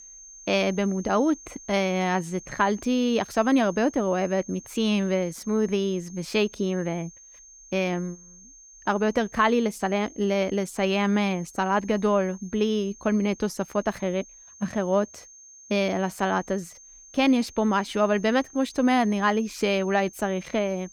אה, במודעות, אה, אז התחלתי, עכשיו אני הרבה יותר אוהבת מיצים וסמות'יז ושייקים ו... אה, הרבה יותר קל לי לסל... לסיים סלט גדול בלי כל מיני תוספות אחרי... אחרות על אה, הסלט. אז כן, יש פה משהו, אבל באמת, כמו שאת אומרת, נראה לי שאולי צריך אה,